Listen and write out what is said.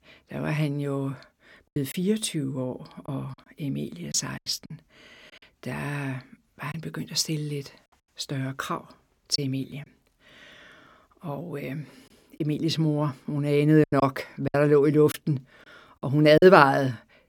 der var han jo 24 år, og Emilie er 16, der var han begyndt at stille lidt større krav til Emilie. Og Emili's øh, Emilies mor, hun anede jo nok, hvad der lå i luften, og hun advarede,